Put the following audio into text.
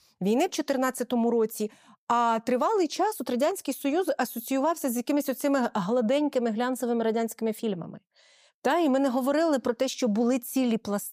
війни в 14 році. А тривалий час Радянський союз асоціювався з якимись цими гладенькими глянцевими радянськими фільмами. Та і ми не говорили про те, що були цілі